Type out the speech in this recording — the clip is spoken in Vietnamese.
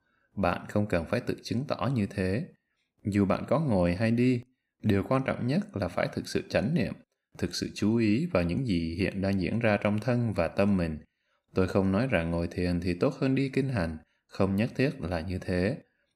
bạn không cần phải tự chứng tỏ như thế dù bạn có ngồi hay đi điều quan trọng nhất là phải thực sự chánh niệm thực sự chú ý vào những gì hiện đang diễn ra trong thân và tâm mình tôi không nói rằng ngồi thiền thì tốt hơn đi kinh hành không nhất thiết là như thế